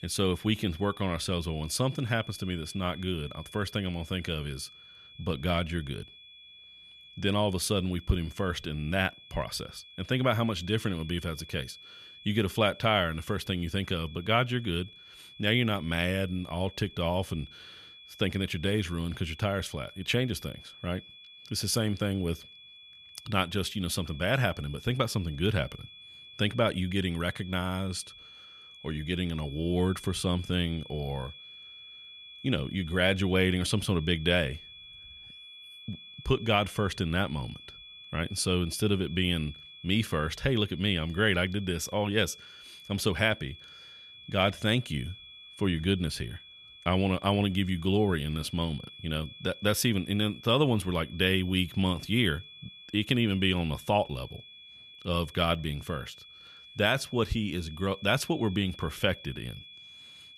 and so if we can work on ourselves well when something happens to me that's not good the first thing i'm going to think of is but god you're good then all of a sudden we put him first in that process and think about how much different it would be if that's the case you get a flat tire and the first thing you think of but god you're good now you're not mad and all ticked off and thinking that your day's ruined because your tire's flat it changes things right it's the same thing with not just, you know, something bad happening, but think about something good happening. Think about you getting recognized or you getting an award for something or you know, you graduating or some sort of big day. Put God first in that moment. Right. And so instead of it being me first, hey, look at me. I'm great. I did this. Oh yes. I'm so happy. God thank you for your goodness here. I wanna I wanna give you glory in this moment. You know, that that's even and then the other ones were like day, week, month, year. It can even be on the thought level of God being first. That's what He is. Grow- that's what we're being perfected in.